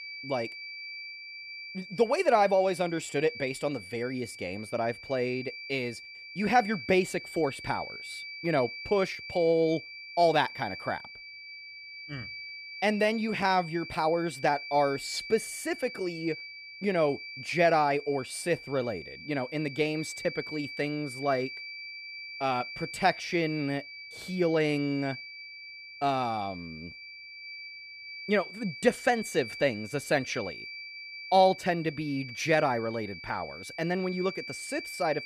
like the way that I've always understood it based on the various games that I've played is you have your basic force powers, you know, push, pull, all that kind of crap. Mm. And then you have your powers that are specifically, you know, Jedi or Sith related. You know, in the games, typically things like uh, protection, healing, um, you know, defensive things essentially all tend to be jedi related powers. And then when you look at the sith side of